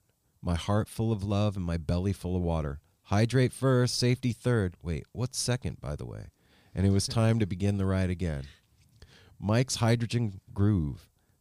my heart full of love and my belly full of water hydrate first safety third wait what's second by the way and it was time to begin the ride again Mike's hydrogen groove.